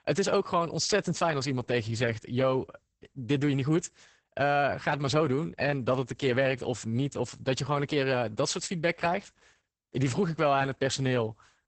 Het is ook gewoon ontzettend fijn als iemand tegen je zegt, yo, dit doe je niet goed. Uh, Gaat maar zo doen. En dat het een keer werkt of niet. Of dat je gewoon een keer uh, dat soort feedback krijgt. Die vroeg ik wel aan het personeel.